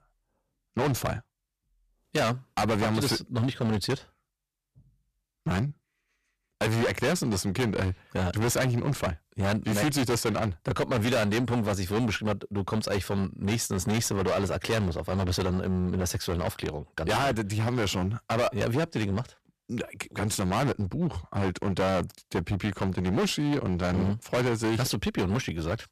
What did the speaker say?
ein Unfall. Ja. Aber Hab wir haben uns das für... noch nicht kommuniziert. Nein. Also wie erklärst du das dem Kind? Ey, ja. Du bist eigentlich ein Unfall. Ja, wie nein. fühlt sich das denn an? Da kommt man wieder an dem Punkt, was ich vorhin beschrieben habe, du kommst eigentlich vom nächsten ins nächste, weil du alles erklären musst. Auf einmal bist du dann im, in der sexuellen Aufklärung. Ja, die, die haben wir schon. Aber ja, wie habt ihr die gemacht? Ganz normal mit einem Buch. Und da, der Pipi kommt in die Muschi und dann mhm. freut er sich. Hast du Pipi und Muschi gesagt?